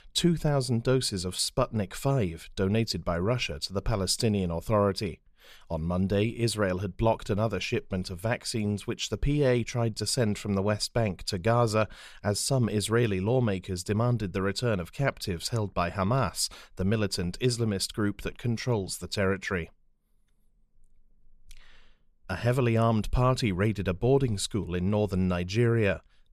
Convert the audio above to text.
2000 doses of Sputnik V donated by Russia to the Palestinian Authority. On Monday, Israel had blocked another shipment of vaccines which the PA tried to send from the West Bank to Gaza as some Israeli lawmakers demanded the return of captives held by Hamas, the militant Islamist group that controls the territory. A heavily armed party raided a boarding school in northern Nigeria.